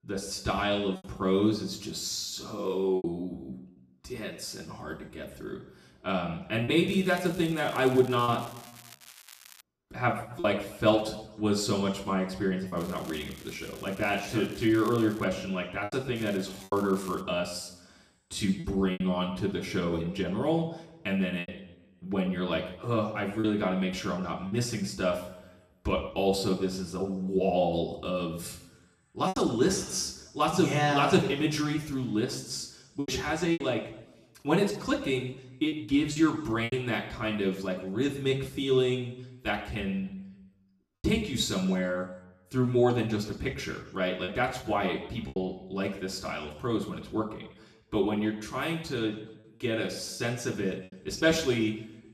the style of prose is just so dense and hard to get through um and maybe that's a thing that I would not have like felt was so much my experience if i was not reading it for the show like that sure. to, to your earlier question like that's a thing that is harder for us to bring onto the show in general and then it when you're like oh i've really got to make sure i'm not missing stuff but also this is a wall of lots of lists lots of yeah. lots of imagery through lists which has a like when it's clicking it gives your brain that kind of like rhythmic feeling that can take you somewhere through more than just a picture right like that's why people like this style of prose when it's working but when you're trying to get a sense of it especially